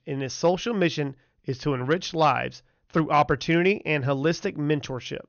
and his social mission is to enrich lives through opportunity and holistic mentorship.